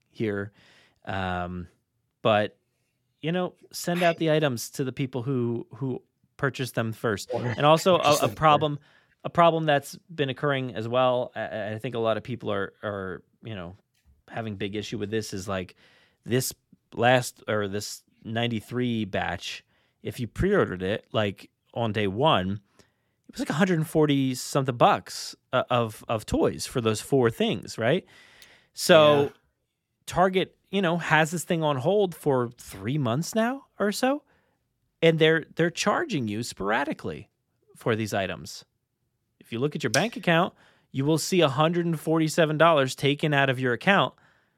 here, um, but you know, send out the items to the people who who purchased them first. And also a, a problem, a problem that's been occurring as well. I think a lot of people are are you know having big issue with this. Is like this last or this ninety three batch. If you pre ordered it, like. On day one, it was like 140 something bucks of of toys for those four things, right? So, yeah. Target, you know, has this thing on hold for three months now or so, and they're they're charging you sporadically for these items. If you look at your bank account, you will see 147 dollars taken out of your account,